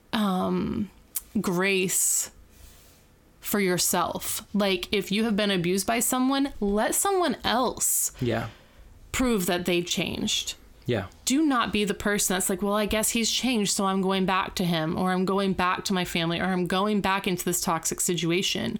grace. For Yourself, like if you have been abused by someone, let someone else, yeah, prove that they've changed. Yeah, do not be the person that's like, Well, I guess he's changed, so I'm going back to him, or I'm going back to my family, or I'm going back into this toxic situation.